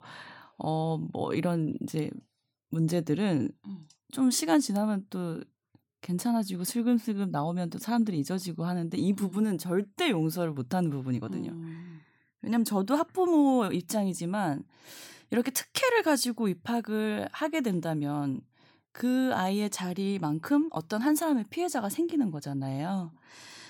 어, 뭐 이런 이제 문제들은 음. 좀 시간 지나면 또 괜찮아지고 슬금슬금 나오면 또 사람들이 잊어지고 하는데 이 부분은 음. 절대 용서를 못하는 부분이거든요. 음. 왜냐하면 저도 학부모 입장이지만 이렇게 특혜를 가지고 입학을 하게 된다면 그 아이의 자리만큼 어떤 한 사람의 피해자가 생기는 거잖아요.